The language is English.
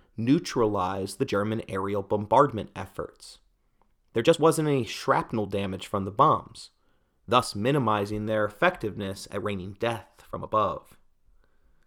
neutralized the German aerial bombardment efforts. There just wasn't any shrapnel damage from the bombs. Thus, minimizing their effectiveness at raining death from above.